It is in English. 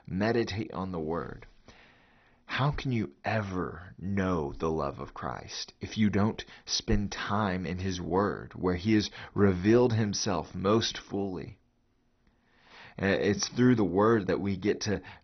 meditate on the Word. How can you ever know the love of Christ if you don't spend time in His Word, where He has revealed Himself most fully? it's through the word that we get to